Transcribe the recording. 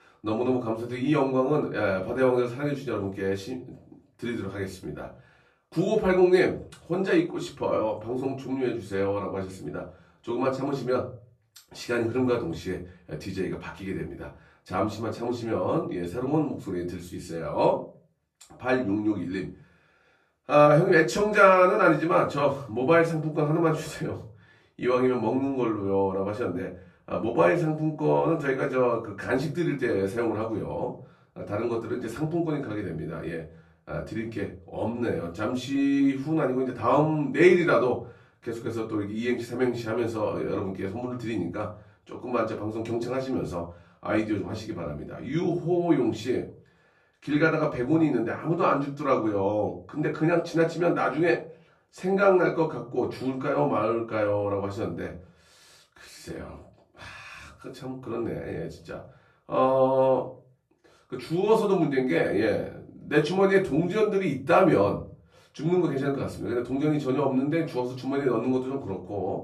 너무너무 감사드리고, 이 영광은, 예, 바다의 왕자를 사랑해주신 여러분께 시, 드리도록 하겠습니다. 9580님, 혼자 있고 싶어요. 방송 종료해주세요. 라고 하셨습니다. 조금만 참으시면, 시간이 흐름과 동시에, 예, DJ가 바뀌게 됩니다. 잠시만 참으시면, 예, 새로운 목소리 들을수 있어요. 8661님. 아, 형님 애청자는 아니지만, 저, 모바일 상품권 하나만 주세요. 이왕이면 먹는 걸로요 라고 하셨는데 아, 모바일 상품권은 저희가 저그 간식 드릴 때 사용을 하고요 아, 다른 것들은 이제 상품권이 가게 됩니다 예 아, 드릴 게 없네요 잠시 후는 아니고 이제 다음 내일이라도 계속해서 또 이행시 렇게3행시 하면서 여러분께 선물을 드리니까 조금만 이제 방송 경청하시면서 아이디어 좀 하시기 바랍니다 유호용씨 길 가다가 백 원이 있는데 아무도 안줍더라고요 근데 그냥 지나치면 나중에 생각날 것 같고, 줄까요, 말까요? 라고 하셨는데, 글쎄요. 아, 참 그렇네. 예, 진짜. 어, 그 주워서도 문제인 게, 예, 내 주머니에 동전들이 있다면, 줍는 거 괜찮을 것 같습니다. 근데 동전이 전혀 없는데, 주워서 주머니에 넣는 것도 좀 그렇고,